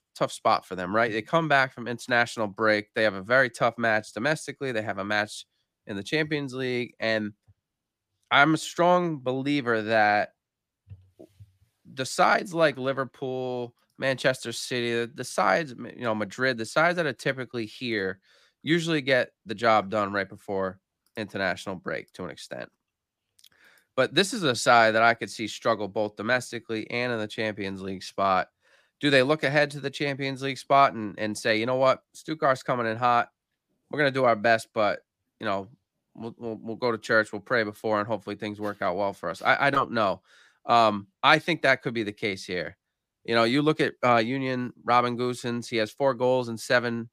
Tough spot for them, right? They come back from international break. They have a very tough match domestically. They have a match in the Champions League. And I'm a strong believer that the sides like Liverpool, Manchester City, the sides, you know, Madrid, the sides that are typically here usually get the job done right before international break to an extent. But this is a side that I could see struggle both domestically and in the Champions League spot. Do they look ahead to the Champions League spot and, and say, you know what, Stuttgart's coming in hot. We're going to do our best, but, you know, we'll, we'll, we'll go to church, we'll pray before, and hopefully things work out well for us. I, I don't know. um, I think that could be the case here. You know, you look at uh, Union, Robin Goosens, he has four goals and seven